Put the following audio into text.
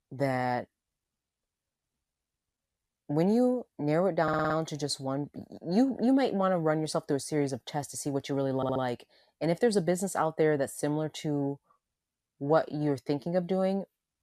that when you narrow it down to just one you you might want to run yourself through a series of tests to see what you really like and if there's a business out there that's similar to what you're thinking of doing